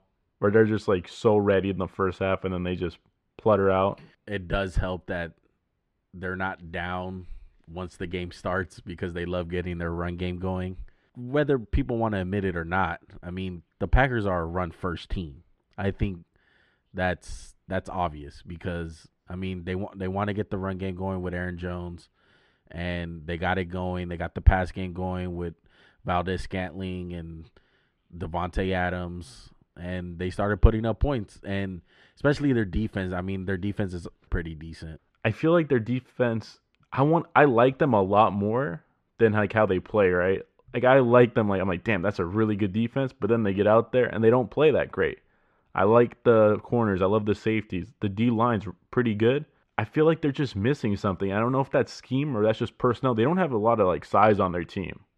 Where they're just like so ready in the first half and then they just plutter out? It does help that they're not down once the game starts because they love getting their run game going whether people want to admit it or not, I mean, the Packers are a run first team. I think that's that's obvious because I mean they want they want to get the run game going with Aaron Jones and they got it going. They got the pass game going with Valdez Scantling and Devontae Adams and they started putting up points and especially their defense. I mean their defense is pretty decent. I feel like their defense I want I like them a lot more than like how they play, right? Like, I like them. Like, I'm like, damn, that's a really good defense. But then they get out there and they don't play that great. I like the corners. I love the safeties. The D line's pretty good. I feel like they're just missing something. I don't know if that's scheme or that's just personnel. They don't have a lot of like size on their team,